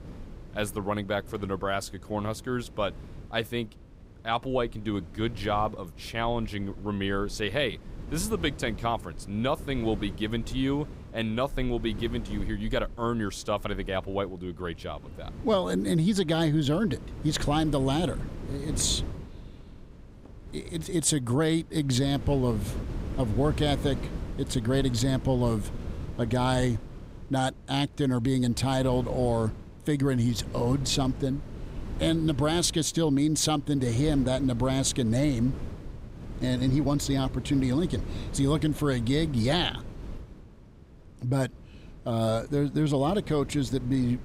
as the running back for the Nebraska Cornhuskers, but I think Applewhite can do a good job of challenging Ramir, say, Hey, this is the Big Ten Conference. Nothing will be given to you, and nothing will be given to you here. You gotta earn your stuff. And I think Applewhite will do a great job with that. Well, and, and he's a guy who's earned it. He's climbed the ladder. It's it's it's a great example of of work ethic. It's a great example of a guy not acting or being entitled or figuring he's owed something. And Nebraska still means something to him, that Nebraska name. And, and he wants the opportunity in Lincoln. Is he looking for a gig? Yeah. But uh, there, there's a lot of coaches that